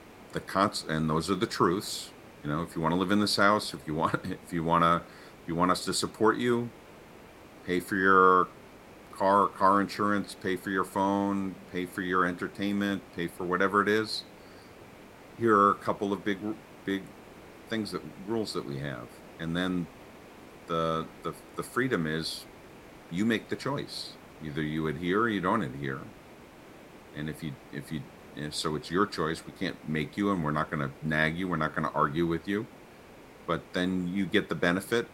the cons, and those are the truths. You know, if you want to live in this house, if you want, if you want to, if you want us to support you, pay for your car, car insurance, pay for your phone, pay for your entertainment, pay for whatever it is. Here are a couple of big, big things that rules that we have. And then the, the, the freedom is you make the choice. Either you adhere or you don't adhere. And if you, if you, and so it's your choice we can't make you and we're not going to nag you we're not going to argue with you but then you get the benefit